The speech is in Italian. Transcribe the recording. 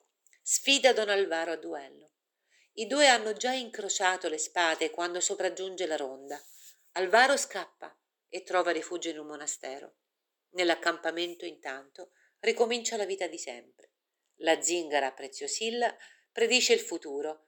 sfida Don Alvaro a duello. I due hanno già incrociato le spade quando sopraggiunge la ronda. Alvaro scappa e trova rifugio in un monastero. Nell'accampamento, intanto, ricomincia la vita di sempre. La zingara preziosilla predisce il futuro,